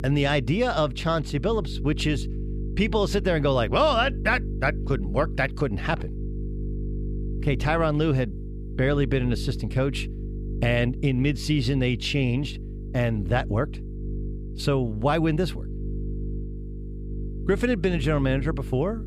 And the idea of Chauncey Billups, which is people sit there and go, like, well, that that that couldn't work. That couldn't happen. Okay, Tyron Liu had barely been an assistant coach, and in midseason they changed and that worked. So why wouldn't this work? Griffin had been a general manager before